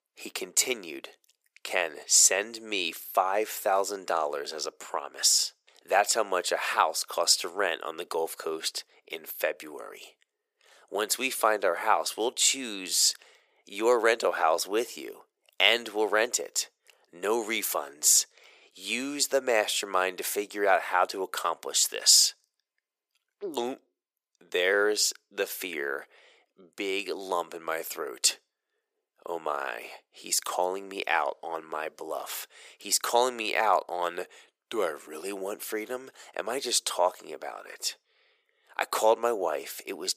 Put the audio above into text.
he continued can send me $5000 as a promise that's how much a house costs to rent on the gulf coast in february once we find our house we'll choose your rental house with you and we'll rent it no refunds use the mastermind to figure out how to accomplish this there's the fear big lump in my throat Oh my, he's calling me out on my bluff. He's calling me out on, do I really want freedom? Am I just talking about it? I called my wife. It was